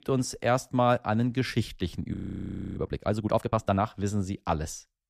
uns erstmal einen geschichtlichen Überblick. Also gut aufgepasst. Danach wissen Sie alles,